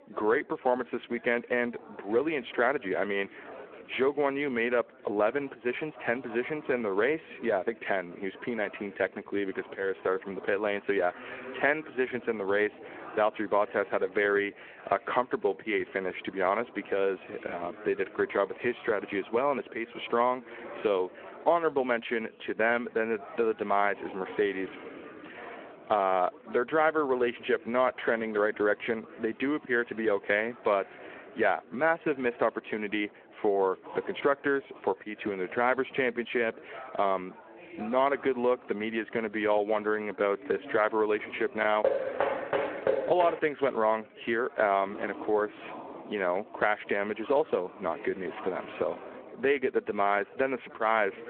Great performance this weekend and brilliant strategy. I mean, Joe Guan made up 11 positions, 10 positions in the race. Yeah, I think 10. He was P19 technically because Paris started from the pit lane. So, yeah, 10 positions in the race. Valtteri Bottas had a very uh, comfortable P8 finish, to be honest, because uh, they did a great job with his strategy as well and his pace was strong. So, honorable mention to them. Then the, the demise is Mercedes. Uh, their driver relationship not trending the right direction. They do appear to be okay, but. Yeah, massive missed opportunity for the constructors for P two in the drivers championship. Um, not a good look. The media is going to be all wondering about this driver relationship now. A lot of things went wrong here, um, and of course, you know, crash damage is also not good news for them. So they get the demise. Then the surprise.